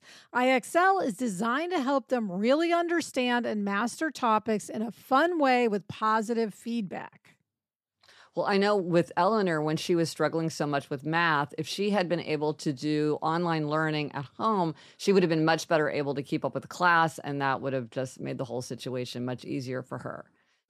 IXL is designed to help them really understand and master topics in a fun way with positive feedback. Well, I know with Eleanor, when she was struggling so much with math, if she had been able to do online learning at home, she would have been much better able to keep up with the class, and that would have just made the whole situation much easier for her.